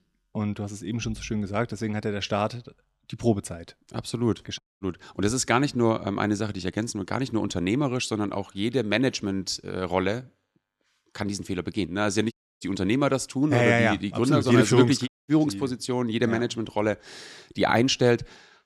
Und du hast es eben schon so schön gesagt. Deswegen hat ja der Staat... Die Probezeit. Absolut. Geschafft. Absolut. Und das ist gar nicht nur eine Sache, die ich ergänzen und gar nicht nur unternehmerisch, sondern auch jede Management-Rolle kann diesen Fehler begehen. Es ist ja nicht die Unternehmer das tun ja, oder ja, die, ja. die, die Gründer, sondern jede also wirklich jede Führungsposition, jede ja. Management-Rolle, die einstellt,